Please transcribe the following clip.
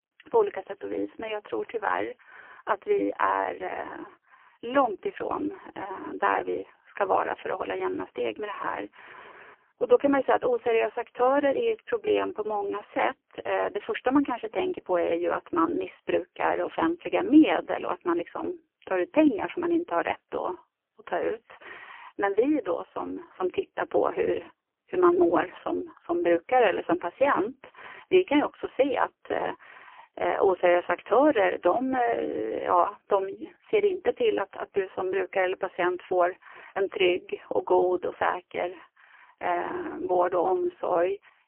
på olika sätt och vis. Men jag tror tyvärr att vi är långt ifrån där vi ska vara för att hålla jämna steg med det här. Och då kan man ju säga att oseriösa aktörer är ju ett problem på många sätt. Det första man kanske tänker på är ju att man missbrukar offentliga medel och att man liksom tar ut pengar som man inte har rätt att, att ta ut. Men vi då som, som tittar på hur, hur man mår som, som brukare eller som patient. Vi kan ju också se att oseriösa aktörer, de, ja, de ser inte till att, att du som brukare eller patient får en trygg och god och säker vård och omsorg